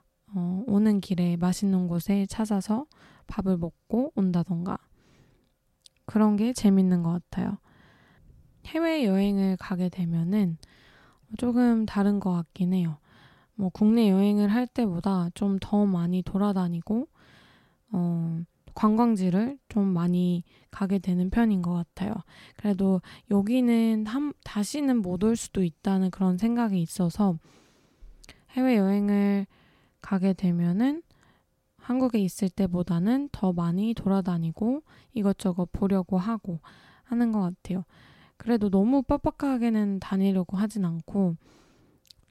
오는 길에 맛있는 곳에 찾아서 밥을 먹고 온다던가 그런 게 재밌는 것 같아요. 해외여행을 가게 되면은 조금 다른 것 같긴 해요. 뭐, 국내 여행을 할 때보다 좀더 많이 돌아다니고, 어 관광지를 좀 많이 가게 되는 편인 것 같아요. 그래도 여기는 한, 다시는 못올 수도 있다는 그런 생각이 있어서 해외여행을 가게 되면은 한국에 있을 때보다는 더 많이 돌아다니고 이것저것 보려고 하고 하는 것 같아요. 그래도 너무 빡빡하게는 다니려고 하진 않고